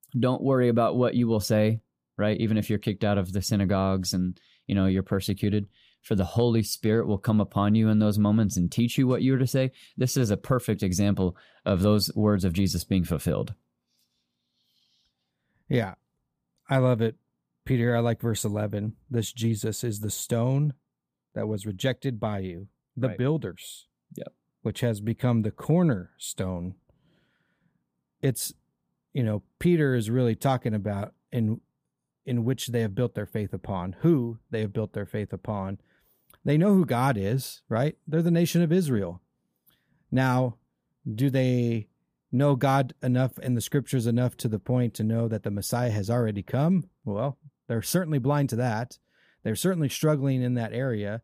Don't worry about what you will say, right? Even if you're kicked out of the synagogues and you know, you're persecuted, for the Holy Spirit will come upon you in those moments and teach you what you were to say. This is a perfect example of those words of Jesus being fulfilled. Yeah. I love it. Peter, I like verse eleven. This Jesus is the stone that was rejected by you, the right. builders, yep. which has become the corner stone. It's, you know, Peter is really talking about in in which they have built their faith upon. Who they have built their faith upon? They know who God is, right? They're the nation of Israel. Now, do they know God enough and the Scriptures enough to the point to know that the Messiah has already come? Well. They're certainly blind to that. They're certainly struggling in that area.